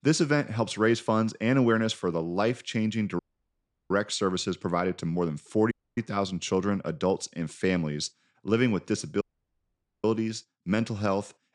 This event helps raise funds and awareness for the life changing direct services provided to more than forty thousand children, adults, and families living with disabilities, mental health,